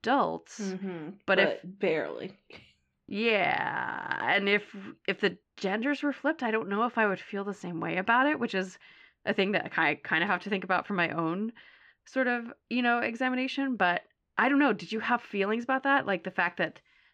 mm-hmm. but, but if barely. Yeah. And if if the genders were flipped, I don't know if I would feel the same way about it, which is a thing that I kind of have to think about for my own sort of, you know, examination, but I don't know, did you have feelings about that? Like the fact that